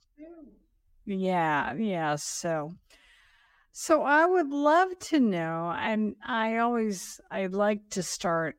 yeah, yeah. So, so I would love to know. And I always I like to start